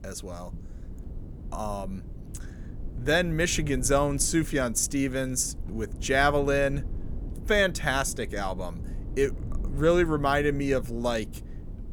as well. Um then Michigan's own Sufjan Stevens with Javelin, fantastic album. It really reminded me of like